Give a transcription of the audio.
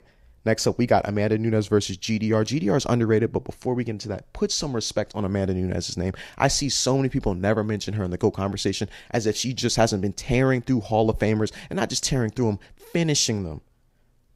Next up, we got Amanda Nunes versus GDR. GDR is underrated, but before we get into that, put some respect on Amanda Nunes' name. I see so many people never mention her in the co-conversation as if she just hasn't been tearing through Hall of Famers and not just tearing through them, finishing them.